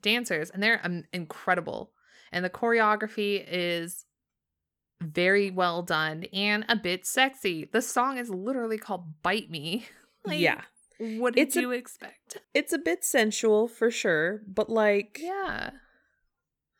dancers and they're um, incredible and the choreography is very well done and a bit sexy the song is literally called bite me like, yeah what did it's you a, expect? It's a bit sensual for sure, but, like, yeah,